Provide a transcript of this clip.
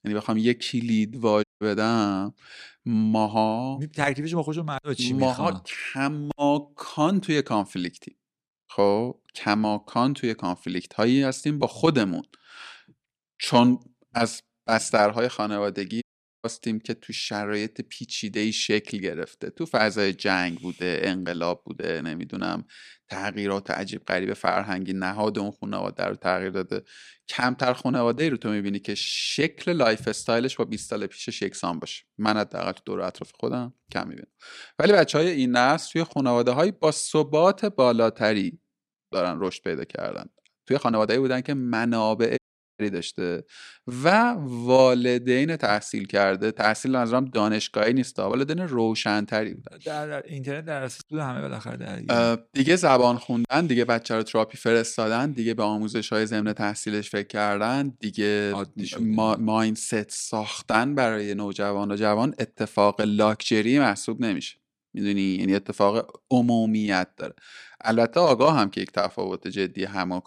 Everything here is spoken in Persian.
بخوام یه کلید واژه بدم ماها ترکیبش ما چی میخوام. ماها کماکان توی کانفلیکتی خب کماکان توی کانفلیکت هایی هستیم با خودمون چون از بسترهای خانوادگی برخواستیم که تو شرایط پیچیدهی شکل گرفته تو فضای جنگ بوده انقلاب بوده نمیدونم تغییرات عجیب قریب فرهنگی نهاد اون خانواده رو تغییر داده کمتر خانواده ای رو تو میبینی که شکل لایف استایلش با 20 سال پیش شکسان باشه من از تو دور اطراف خودم کم میبینم ولی بچه های این نفس توی خانواده های با صبات بالاتری دارن رشد پیدا کردن توی خانواده ای بودن که منابع بیشتری داشته و والدین تحصیل کرده تحصیل نظرم دانشگاهی نیست والدین روشنتری بودن در اینترنت در اصل همه بالاخره دیگه زبان خوندن دیگه بچه رو تراپی فرستادن دیگه به آموزش های ضمن تحصیلش فکر کردن دیگه ما، ماینست ساختن برای نوجوان و جوان اتفاق لاکچری محسوب نمیشه میدونی یعنی اتفاق عمومیت داره البته آگاه هم که یک تفاوت جدی